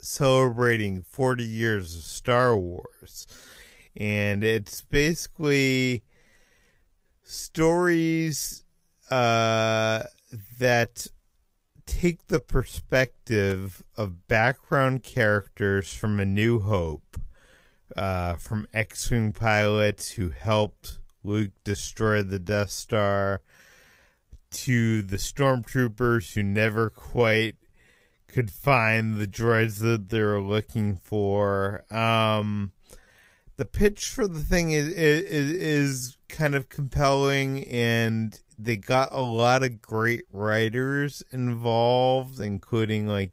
celebrating 40 years of Star Wars. And it's basically stories uh, that take the perspective of background characters from A New Hope. Uh, from x-wing pilots who helped luke destroy the death star to the stormtroopers who never quite could find the droids that they were looking for um, the pitch for the thing is, is, is kind of compelling and they got a lot of great writers involved including